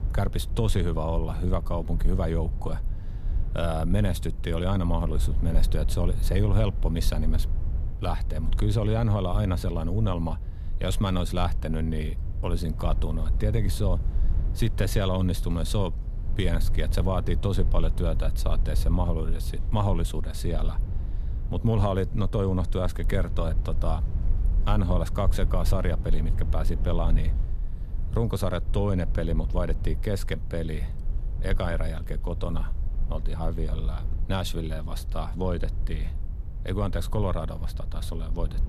kärpäs tosi hyvä olla, hyvä kaupunki, hyvä joukkue. Menestytti, oli aina mahdollisuus menestyä. Se, oli, se ei ollut helppo missään nimessä lähteä. Mutta kyllä, se oli NHL aina sellainen unelma, ja jos mä en olisi lähtenyt, niin olisin katunut. Et tietenkin se on sitten siellä onnistuminen se on pienski, että se vaatii tosi paljon työtä, että saatte sen mahdollisuuden siellä. Mutta mulla oli, no toi unohtui äsken kertoa, että tota NHLS 2 k sarjapeli, mitkä pääsi pelaamaan, niin runkosarja toinen peli, mutta vaihdettiin kesken peli. Eka jälkeen kotona me oltiin Haviolla Nashville vastaan, voitettiin. Ei kun anteeksi, Colorado vastaan taas ole,